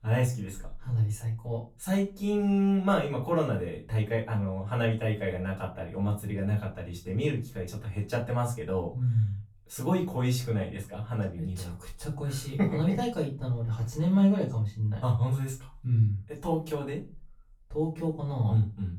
でででかか花火最高最近まあ今コロナで大会あの花火大会がなかったりお祭りがなかったりして見る機会ちょっと減っちゃってますけど、うん、すごい恋しくないですか花火見るとめちゃくちゃ恋しい花火大会行ったの俺8年前ぐらいかもしんない あ本当ですか、うん、え東京で東京かな、う